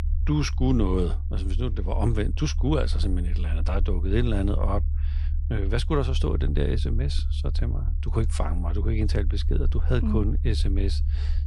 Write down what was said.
du skulle noget, altså hvis nu det var omvendt, du skulle altså simpelthen et eller andet, der er dukket et eller andet op, hvad skulle der så stå i den der sms så til mig? Du kunne ikke fange mig, du kunne ikke indtale besked, og du havde kun mm.